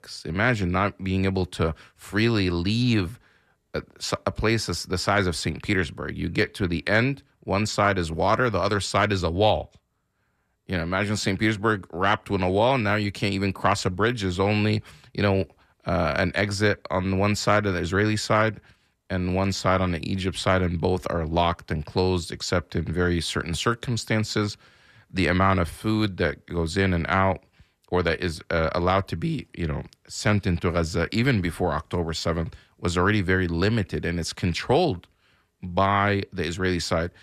imagine not being able to freely leave a, a place the size of st petersburg you get to the end one side is water the other side is a wall you know imagine st petersburg wrapped in a wall and now you can't even cross a bridge there's only you know uh, an exit on one side of the israeli side and one side on the egypt side and both are locked and closed except in very certain circumstances the amount of food that goes in and out or that is uh, allowed to be you know sent into gaza even before october 7th was already very limited and it's controlled by the israeli side